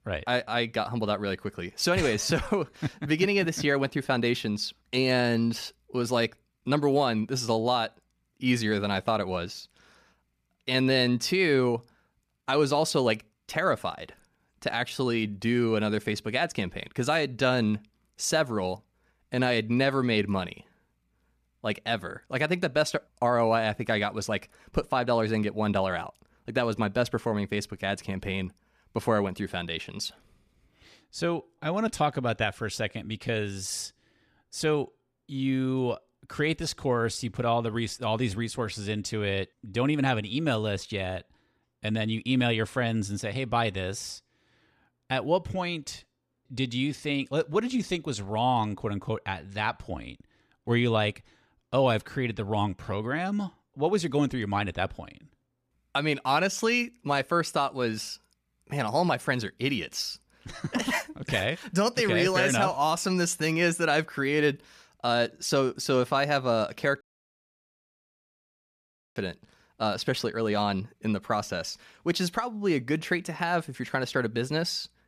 Right, I, I got humbled out really quickly. So, anyway, so beginning of this year, I went through foundations and was like, number one, this is a lot easier than I thought it was, and then two, I was also like terrified to actually do another Facebook ads campaign because I had done several and I had never made money, like ever. Like, I think the best ROI I think I got was like put five dollars in, get one dollar out. Like that was my best performing Facebook ads campaign. Before I went through foundations, so I want to talk about that for a second because, so you create this course, you put all the res- all these resources into it, don't even have an email list yet, and then you email your friends and say, "Hey, buy this." At what point did you think? What did you think was wrong, quote unquote, at that point? Were you like, "Oh, I've created the wrong program"? What was your going through your mind at that point? I mean, honestly, my first thought was man all my friends are idiots okay don't they okay, realize how awesome this thing is that i've created uh, so so if i have a, a character overconfident uh, especially early on in the process which is probably a good trait to have if you're trying to start a business